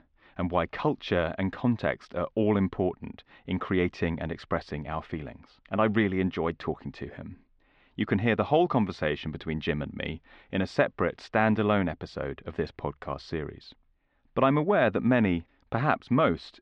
and why culture and context are all important in creating and expressing our feelings. And I really enjoyed talking to him. You can hear the whole conversation between Jim and me in a separate standalone episode of this podcast series. But I'm aware that many. Perhaps most